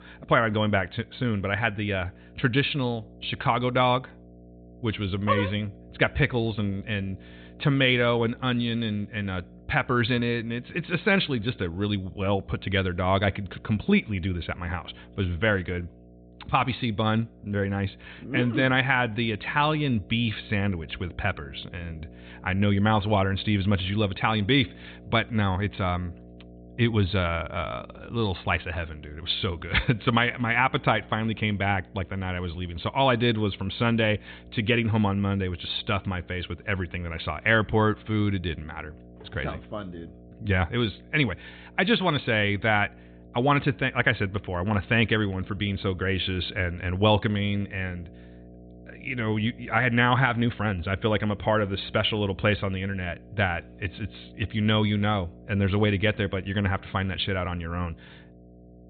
i plan on going back to soon but i had the uh, traditional chicago dog which was amazing okay. it's got pickles and and tomato and onion and and uh peppers in it and it's it's essentially just a really well put together dog i could completely do this at my house it was very good poppy seed bun very nice and mm-hmm. then i had the italian beef sandwich with peppers and i know your mouth's watering steve as much as you love italian beef but no it's um it was a, a little slice of heaven dude it was so good so my my appetite finally came back like the night i was leaving so all i did was from sunday to getting home on monday was just stuff my face with everything that i saw airport food it didn't matter it's crazy. Sounds fun, dude. Yeah, it was. Anyway, I just want to say that I wanted to thank, like I said before, I want to thank everyone for being so gracious and and welcoming. And you know, you I had now have new friends. I feel like I'm a part of this special little place on the internet. That it's it's if you know, you know, and there's a way to get there, but you're gonna have to find that shit out on your own.